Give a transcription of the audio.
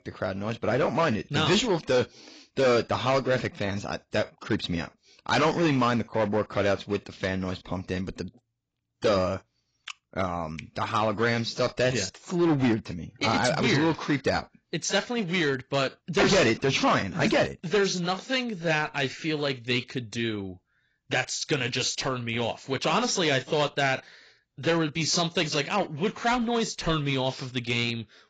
the crowd noise, but I don't mind it. The no. visual of the, the, the holographic fans I, that creeps me out. I don't really mind the cardboard cutouts with the fan noise pumped in, but the, the, um, the hologram stuff that's, yeah. that's a little weird to me it's i, I was a little creeped out it's definitely weird but I get it they're trying th- i get it there's nothing that i feel like they could do that's going to just turn me off which honestly i thought that there would be some things like oh would crowd noise turn me off of the game